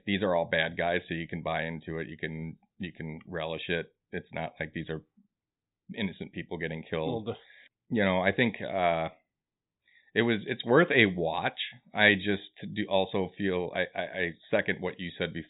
these are all bad guys so you can buy into it you can you can relish it it's not like these are innocent people getting killed Hold. you know i think uh, it was it's worth a watch i just do also feel I, I i second what you said